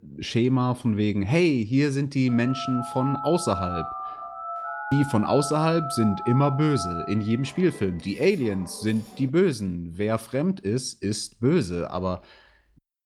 Schema von wegen: hey, hier sind die Menschen von außerhalb. Die von außerhalb sind immer böse in jedem Spielfilm. Die Aliens sind die Bösen. Wer fremd ist, ist böse. Aber